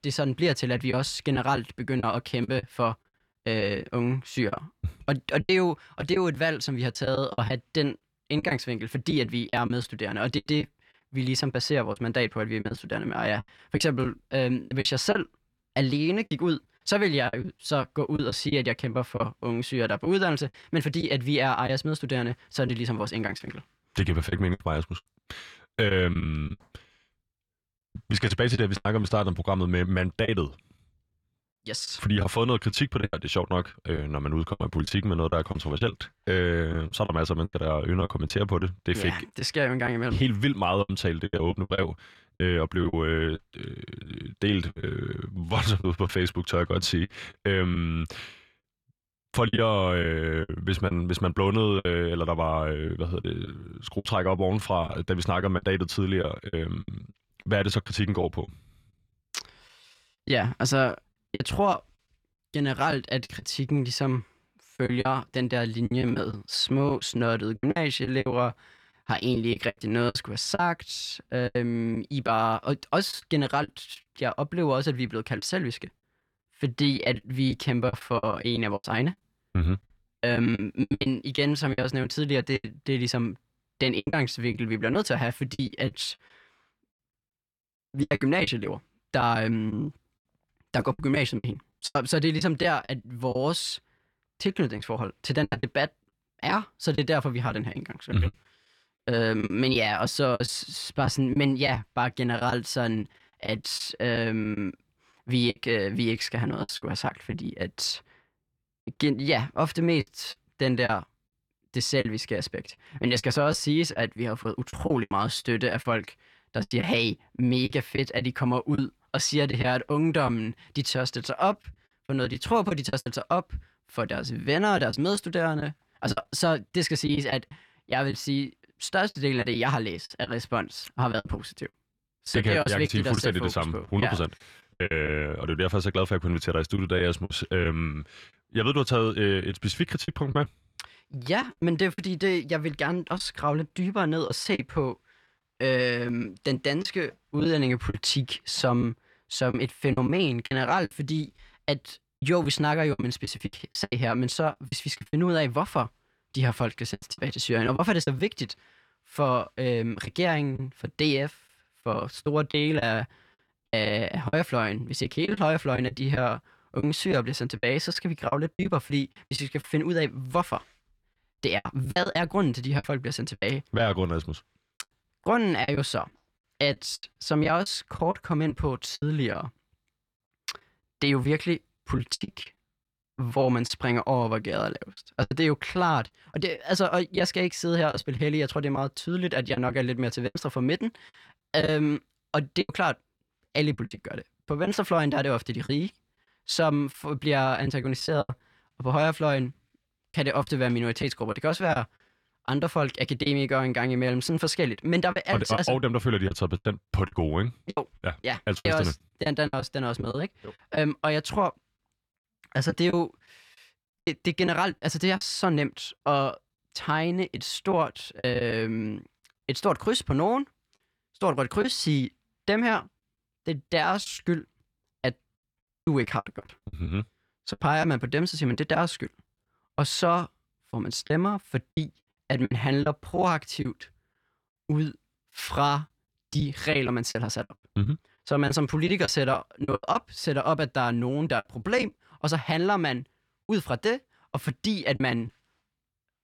det sådan bliver til, at vi også generelt begynder at kæmpe for øh, unge syre. Og, og, og, det er jo, et valg, som vi har taget, at have den indgangsvinkel, fordi at vi er medstuderende. Og det er det, vi ligesom baserer vores mandat på, at vi er medstuderende med. Aya. for eksempel, øh, hvis jeg selv alene gik ud, så vil jeg så gå ud og sige, at jeg kæmper for unge syger, der er på uddannelse. Men fordi at vi er Ejers medstuderende, så er det ligesom vores indgangsvinkel. Det giver perfekt mening for mig, Asmus. Øhm, vi skal tilbage til det, at vi snakker om i starten af programmet med mandatet. Yes. Fordi jeg har fået noget kritik på det her. Det er sjovt nok, øh, når man udkommer i politik med noget, der er kontroversielt. Øh, så er der masser af mennesker, der er at kommentere på det. Det, ja, det sker jo gang imellem. Helt vildt meget omtalt det der åbne brev. Øh, og blev øh, delt øh, voldsomt ud på Facebook, tør jeg godt sige. Øh, for lige at, øh, hvis man, hvis man blundede, øh, eller der var, øh, hvad hedder det, skruetrækker op ovenfra, da vi snakker om mandatet tidligere. Øh, hvad er det så kritikken går på? Ja, altså. Jeg tror generelt, at kritikken ligesom følger den der linje med små snøttede gymnasieelever har egentlig ikke rigtig noget at skulle have sagt øhm, i bare og også generelt. Jeg oplever også, at vi er blevet kaldt selviske, fordi at vi kæmper for en af vores egne. Mm-hmm. Øhm, men igen, som jeg også nævnte tidligere, det, det er ligesom den indgangsvinkel, vi bliver nødt til at have, fordi at vi er gymnasieelever, Der øhm, der går på gymnasiet med hende. Så, så det er ligesom der, at vores tilknytningsforhold til den her debat er, så det er derfor, vi har den her indgang. Okay. Øhm, men ja, og så s- s- bare sådan, men ja, bare generelt sådan, at øhm, vi, ikke, øh, vi ikke skal have noget, at skulle have sagt, fordi at, gen- ja, ofte mest den der, det selviske aspekt. Men jeg skal så også sige, at vi har fået utrolig meget støtte af folk, der siger, hey, mega fedt, at I kommer ud og siger det her, at ungdommen, de tør stille sig op for noget, de tror på, de tør stille sig op for deres venner og deres medstuderende. Altså, så det skal siges, at jeg vil sige, at største delen af det, jeg har læst af respons, har været positiv. Så det, kan, det er også jeg vigtigt, sige at fuldstændig at fokus det samme, 100%. procent. Ja. Uh, og det er derfor, jeg faktisk er så glad for, at jeg kunne invitere dig i studiet i dag, uh, Jeg ved, at du har taget uh, et specifikt kritikpunkt med. Ja, men det er fordi, det, jeg vil gerne også grave lidt dybere ned og se på uh, den danske udlændingepolitik, som som et fænomen generelt, fordi at jo, vi snakker jo om en specifik sag her, men så hvis vi skal finde ud af, hvorfor de her folk skal sendes tilbage til Syrien, og hvorfor er det så vigtigt for øhm, regeringen, for DF, for store dele af, af, af højrefløjen, hvis ikke hele højrefløjen af de her unge syger bliver sendt tilbage, så skal vi grave lidt dybere, fordi hvis vi skal finde ud af, hvorfor det er, hvad er grunden til, at de her folk bliver sendt tilbage? Hvad er grunden, Asmus? Grunden er jo så at som jeg også kort kom ind på tidligere, det er jo virkelig politik, hvor man springer over, hvor gader er lavest. Altså det er jo klart, og, det, altså, og, jeg skal ikke sidde her og spille heldig, jeg tror det er meget tydeligt, at jeg nok er lidt mere til venstre for midten, øhm, og det er jo klart, alle politik gør det. På venstrefløjen, der er det ofte de rige, som bliver antagoniseret, og på højrefløjen kan det ofte være minoritetsgrupper. Det kan også være andre folk, akademikere en gang imellem, sådan forskelligt. Men der vil alt, og, de, og, altså, og, dem, der føler, de har taget patent på det gode, ikke? Jo, ja, ja det er også, det er, den, er også, den er også med, ikke? Jo. Øhm, og jeg tror, altså det er jo, det, det, generelt, altså det er så nemt at tegne et stort, øhm, et stort kryds på nogen, stort rødt kryds, sige dem her, det er deres skyld, at du ikke har det godt. Mm-hmm. Så peger man på dem, så siger man, det er deres skyld. Og så får man stemmer, fordi at man handler proaktivt ud fra de regler, man selv har sat op. Mm-hmm. Så man som politiker sætter noget op, sætter op, at der er nogen, der er et problem, og så handler man ud fra det, og fordi at man